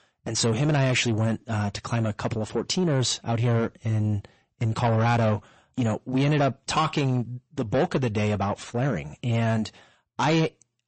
and so him and I actually went uh, to climb a couple of 14ers out here in in Colorado. You know we ended up talking the bulk of the day about flaring and i